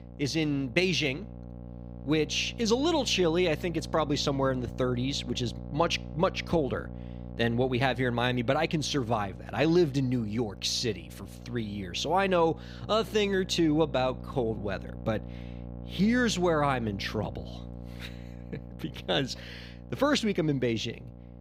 is in Beijing, which is a little chilly. I think it's probably somewhere in the 30s, which is much, much colder than what we have here in Miami, but I can survive that. I lived in New York City for three years, so I know a thing or two about cold weather. But here's where I'm in trouble because the first week i'm in beijing